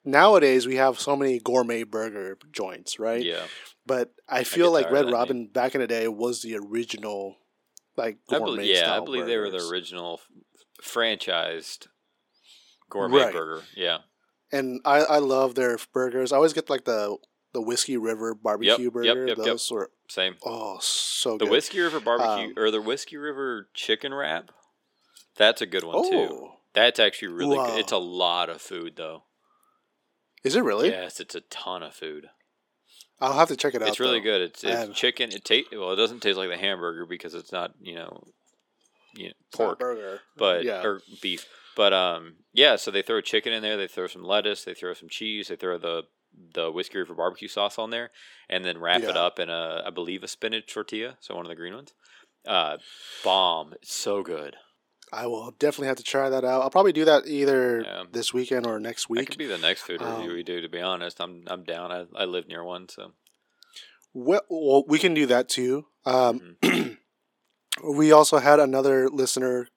nowadays we have so many gourmet burger joints, right? Yeah, but I feel I like Red Robin man. back in the day was the original, like, gourmet, I believe, style yeah. I believe burgers. they were the original f- franchised gourmet right. burger, yeah. And I, I love their burgers, I always get like the Whiskey River barbecue burger, same, oh, so good, the Whiskey River barbecue or the Whiskey River chicken wrap. That's a good one Ooh. too. That's actually really. Whoa. good It's a lot of food, though. Is it really? Yes, it's a ton of food. I'll have to check it out. It's really though. good. It's, it's chicken. It ta- well. It doesn't taste like the hamburger because it's not you know, you know pork, burger. but yeah. or beef. But um, yeah. So they throw chicken in there. They throw some lettuce. They throw some cheese. They throw the the whiskey for barbecue sauce on there, and then wrap yeah. it up in a I believe a spinach tortilla. So one of the green ones. Uh, bomb. It's so good. I will definitely have to try that out. I'll probably do that either yeah. this weekend or next week. It could be the next food review um, we do, to be honest. I'm I'm down. I, I live near one. So. Well, well, we can do that too. Um, mm-hmm. we also had another listener